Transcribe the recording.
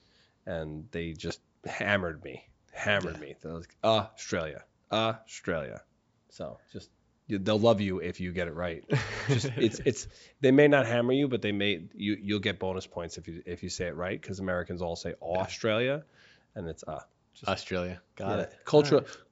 and they just hammered me, hammered yeah. me. They're so, uh, like, Australia. Australia, so just they'll love you if you get it right. just, it's it's they may not hammer you, but they may you you'll get bonus points if you if you say it right because Americans all say Australia, yeah. and it's uh, just, Australia. Got yeah, it. Cultural,